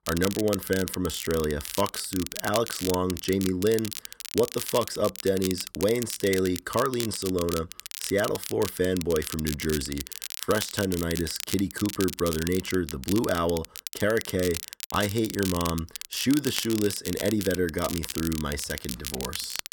our number one fan from Australia, Fuck Soup, Alex Long, Jamie Lynn, What the Fuck's Up Denny's, Wayne Staley, Carlene Salona, Seattle 4 fanboy from New Jersey, Fresh Tendonitis, Kitty Cooper, Brother Nature, The Blue Owl, Kara K, I Hate Your Mom, Shoe the Shoeless, and Eddie Vedder got me through my second divorce.